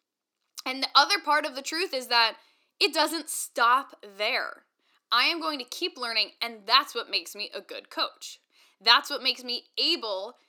And the other part of the truth is that it doesn't stop there. I am going to keep learning, and that's what makes me a good coach. That's what makes me able